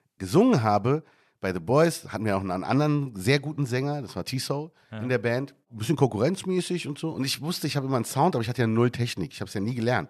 gesungen habe. Bei The Boys hatten wir auch einen anderen sehr guten Sänger, das war t ja. in der Band. Ein Bisschen konkurrenzmäßig und so. Und ich wusste, ich habe immer einen Sound, aber ich hatte ja null Technik. Ich habe es ja nie